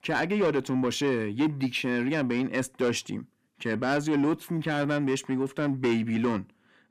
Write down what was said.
که اگه یادتون باشه یه دیکشنری هم به این اسم داشتیم که بعضی لطف میکردن بهش میگفتن بیبیلون